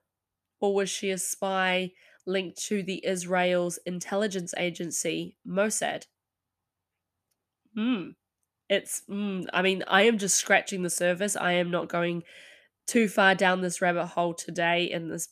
or was she a spy linked to the israel's intelligence agency Mossad? hmm it's mm, I mean I am just scratching the surface. I am not going too far down this rabbit hole today in this